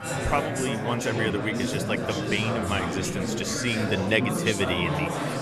probably once every other week. Is just like the bane of my existence. Just seeing the negativity and the